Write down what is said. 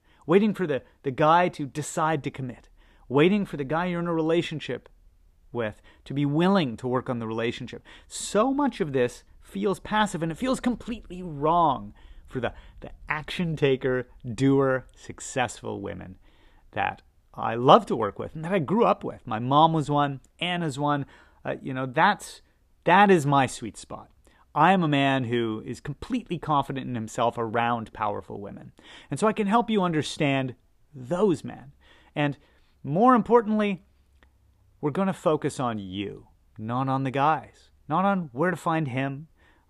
waiting for the, the guy to decide to commit, waiting for the guy you're in a relationship with to be willing to work on the relationship. So much of this feels passive and it feels completely wrong for the, the action taker doer successful women that I love to work with and that I grew up with. My mom was one, Anna's one. Uh, you know, that's that is my sweet spot. I am a man who is completely confident in himself around powerful women. And so I can help you understand those men. And more importantly, we're gonna focus on you, not on the guys, not on where to find him.